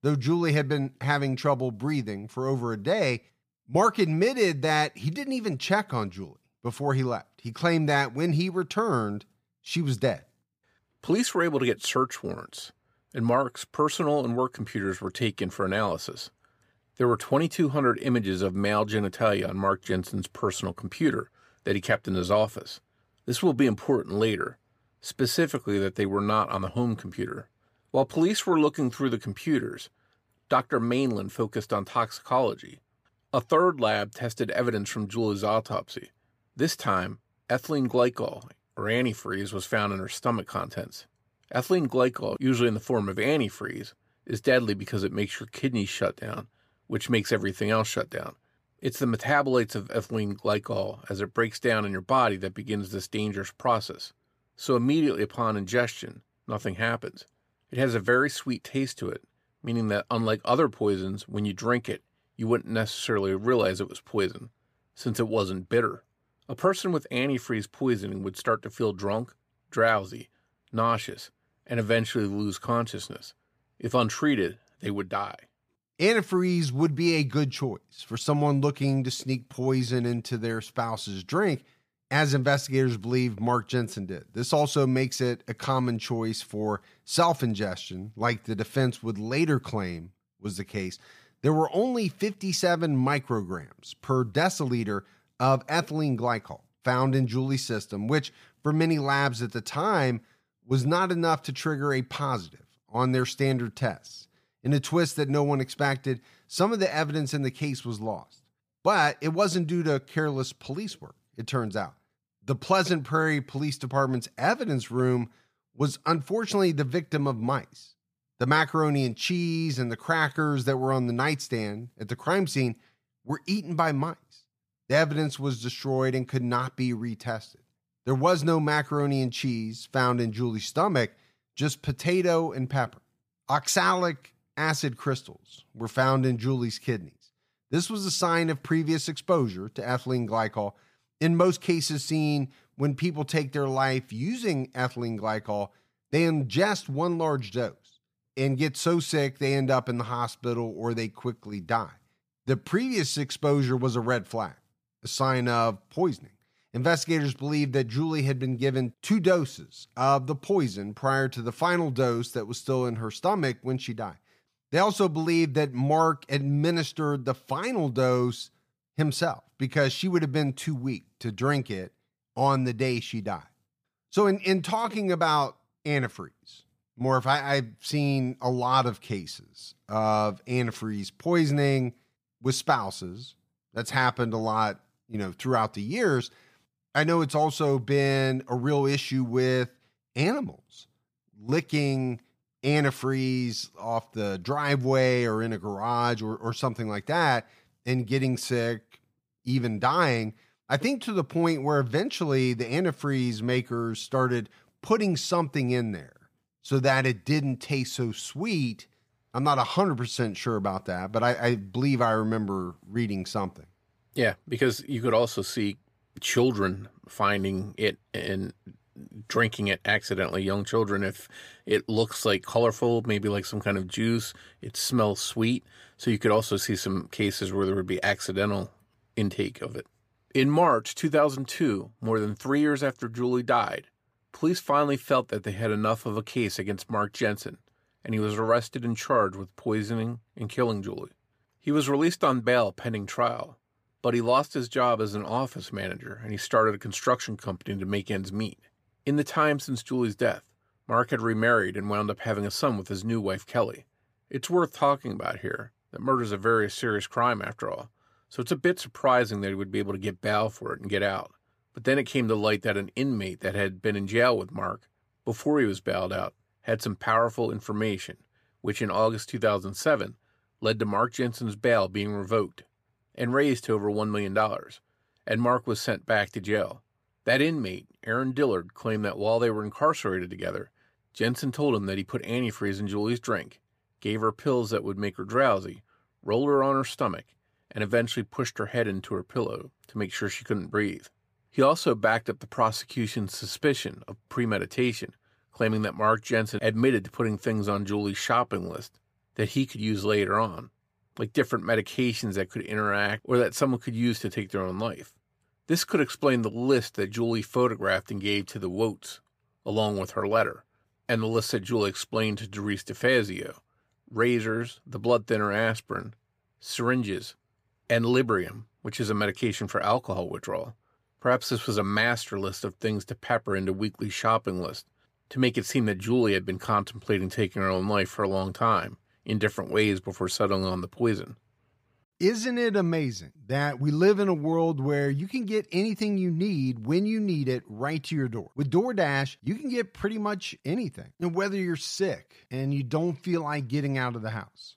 Though Julie had been having trouble breathing for over a day, Mark admitted that he didn't even check on Julie before he left. He claimed that when he returned, she was dead. Police were able to get search warrants, and Mark's personal and work computers were taken for analysis. There were 2,200 images of male genitalia on Mark Jensen's personal computer that he kept in his office. This will be important later, specifically, that they were not on the home computer. While police were looking through the computers, doctor Mainland focused on toxicology. A third lab tested evidence from Julie's autopsy. This time, ethylene glycol, or antifreeze, was found in her stomach contents. Ethylene glycol, usually in the form of antifreeze, is deadly because it makes your kidneys shut down, which makes everything else shut down. It's the metabolites of ethylene glycol as it breaks down in your body that begins this dangerous process. So immediately upon ingestion, nothing happens. It has a very sweet taste to it, meaning that unlike other poisons, when you drink it, you wouldn't necessarily realize it was poison, since it wasn't bitter. A person with antifreeze poisoning would start to feel drunk, drowsy, nauseous, and eventually lose consciousness. If untreated, they would die. Antifreeze would be a good choice for someone looking to sneak poison into their spouse's drink. As investigators believe Mark Jensen did, this also makes it a common choice for self ingestion, like the defense would later claim was the case. There were only 57 micrograms per deciliter of ethylene glycol found in Julie's system, which for many labs at the time was not enough to trigger a positive on their standard tests. In a twist that no one expected, some of the evidence in the case was lost, but it wasn't due to careless police work, it turns out. The Pleasant Prairie Police Department's evidence room was unfortunately the victim of mice. The macaroni and cheese and the crackers that were on the nightstand at the crime scene were eaten by mice. The evidence was destroyed and could not be retested. There was no macaroni and cheese found in Julie's stomach, just potato and pepper. Oxalic acid crystals were found in Julie's kidneys. This was a sign of previous exposure to ethylene glycol. In most cases seen when people take their life using ethylene glycol, they ingest one large dose and get so sick they end up in the hospital or they quickly die. The previous exposure was a red flag, a sign of poisoning. Investigators believe that Julie had been given two doses of the poison prior to the final dose that was still in her stomach when she died. They also believe that Mark administered the final dose himself because she would have been too weak to drink it on the day she died so in, in talking about antifreeze more if I, i've seen a lot of cases of antifreeze poisoning with spouses that's happened a lot you know throughout the years i know it's also been a real issue with animals licking antifreeze off the driveway or in a garage or, or something like that and getting sick even dying, I think to the point where eventually the antifreeze makers started putting something in there so that it didn't taste so sweet. I'm not 100% sure about that, but I, I believe I remember reading something. Yeah, because you could also see children finding it and drinking it accidentally. Young children, if it looks like colorful, maybe like some kind of juice, it smells sweet. So you could also see some cases where there would be accidental. Intake of it. In March 2002, more than three years after Julie died, police finally felt that they had enough of a case against Mark Jensen, and he was arrested and charged with poisoning and killing Julie. He was released on bail pending trial, but he lost his job as an office manager and he started a construction company to make ends meet. In the time since Julie's death, Mark had remarried and wound up having a son with his new wife, Kelly. It's worth talking about here that murder is a very serious crime after all. So it's a bit surprising that he would be able to get bail for it and get out. But then it came to light that an inmate that had been in jail with Mark before he was bailed out had some powerful information, which in August 2007 led to Mark Jensen's bail being revoked, and raised to over one million dollars, and Mark was sent back to jail. That inmate, Aaron Dillard, claimed that while they were incarcerated together, Jensen told him that he put antifreeze in Julie's drink, gave her pills that would make her drowsy, rolled her on her stomach and eventually pushed her head into her pillow to make sure she couldn't breathe. He also backed up the prosecution's suspicion of premeditation, claiming that Mark Jensen admitted to putting things on Julie's shopping list that he could use later on, like different medications that could interact or that someone could use to take their own life. This could explain the list that Julie photographed and gave to the Wotes, along with her letter, and the list that Julie explained to Doris DeFazio razors, the blood thinner aspirin, syringes, and Librium, which is a medication for alcohol withdrawal, perhaps this was a master list of things to pepper into weekly shopping list to make it seem that Julie had been contemplating taking her own life for a long time in different ways before settling on the poison. Isn't it amazing that we live in a world where you can get anything you need when you need it right to your door? With DoorDash, you can get pretty much anything. Now, whether you're sick and you don't feel like getting out of the house,